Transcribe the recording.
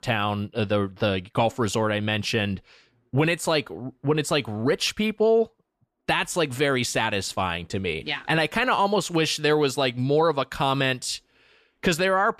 town, uh, the the golf resort I mentioned. When it's like when it's like rich people, that's like very satisfying to me. Yeah, and I kind of almost wish there was like more of a comment because there are